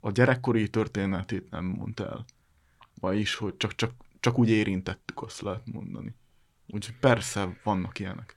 a gyerekkori történetét nem mondtál. el. Vagyis, hogy csak, csak csak úgy érintettük, azt lehet mondani. Úgyhogy persze vannak ilyenek.